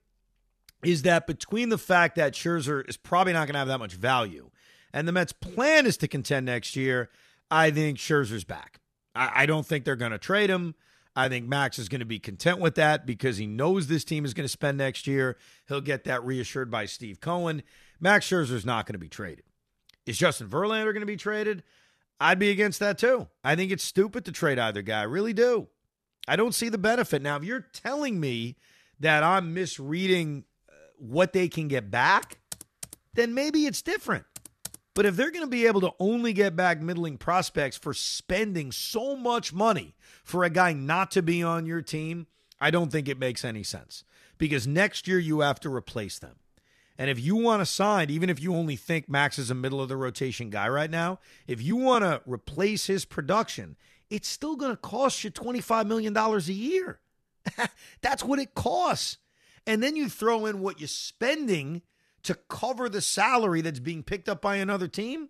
is that between the fact that Scherzer is probably not going to have that much value and the Mets' plan is to contend next year, I think Scherzer's back. I don't think they're going to trade him. I think Max is going to be content with that because he knows this team is going to spend next year. He'll get that reassured by Steve Cohen. Max Scherzer's not going to be traded. Is Justin Verlander going to be traded? I'd be against that too. I think it's stupid to trade either guy. I really do. I don't see the benefit. Now, if you're telling me that I'm misreading what they can get back, then maybe it's different. But if they're going to be able to only get back middling prospects for spending so much money for a guy not to be on your team, I don't think it makes any sense. Because next year you have to replace them. And if you want to sign, even if you only think Max is a middle of the rotation guy right now, if you want to replace his production, it's still going to cost you $25 million a year. That's what it costs. And then you throw in what you're spending. To cover the salary that's being picked up by another team,